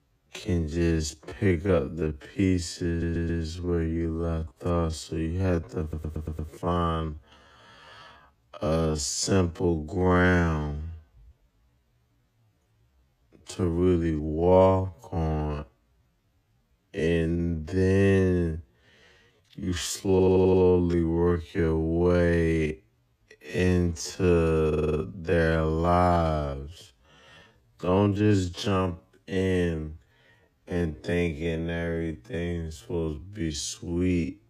Can just pick up the pieces where you left off. So you have to find a simple ground to really walk on, and then you slowly work your way into their lives. Don't just jump in and thinking everything's supposed to be sweet,